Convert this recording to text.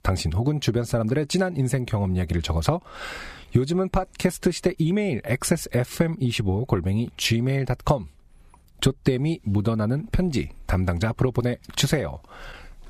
당신 혹은 주변 사람들의 진한 인생 경험 이야기를 적어서 요즘은 팟캐스트 시대 이메일 XSFM25 골뱅이 gmail.com 쇼떼미 묻어나는 편지 담당자 앞으로 보내주세요.